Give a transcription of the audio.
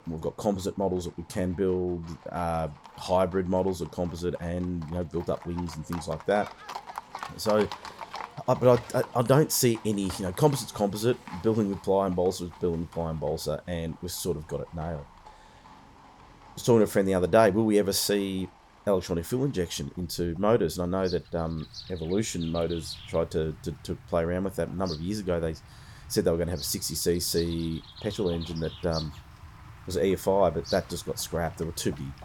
we've got composite models that we can build, uh, hybrid models of composite and, you know, built up wings and things like that. So, uh, but I, I, I don't see any, you know, composites, composite, building with ply and balsa is building with ply and balsa, and we've sort of got it nailed. I was talking to a friend the other day, will we ever see electronic fuel injection into motors and I know that um Evolution Motors tried to, to to play around with that a number of years ago they said they were going to have a 60cc petrol engine that um was EFI but that just got scrapped there were too many